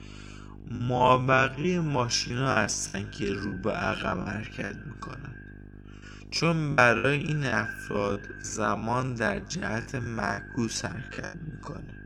مابقی ماشینها هستند که رو به عقب حرکت میکنن چون برای این افراد زمان در جهت معکوس حرکت میکنه